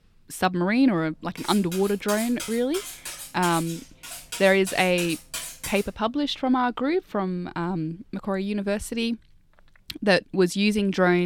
submarine or a, like an underwater drone, really. Um, there is a paper published from our group, from um, Macquarie University, that was using